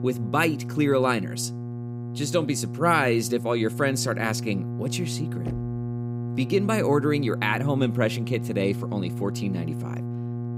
with bite clear aligners just don't be surprised if all your friends start asking what's your secret begin by ordering your at-home impression kit today for only